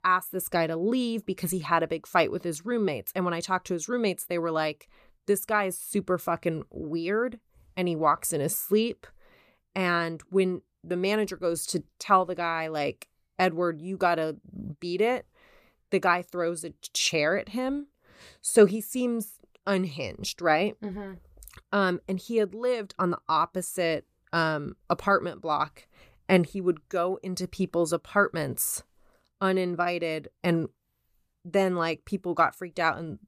ask this guy to leave because he had a big fight with his roommates. And when I talked to his roommates, they were like, This guy is super fucking weird, and he walks in his sleep. And when the manager goes to tell the guy, like, Edward, you gotta beat it. The guy throws a chair at him. So he seems unhinged, right? Mm-hmm. Um, and he had lived on the opposite um, apartment block, and he would go into people's apartments uninvited and then like people got freaked out and